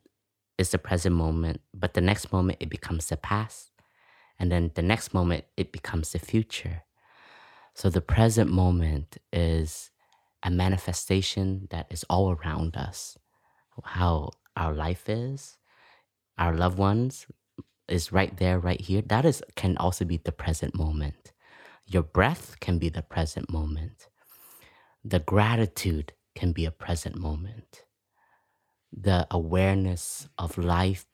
is the present moment but the next moment it becomes the past and then the next moment it becomes the future so the present moment is a manifestation that is all around us how our life is our loved ones is right there right here that is can also be the present moment your breath can be the present moment the gratitude can be a present moment the awareness of life,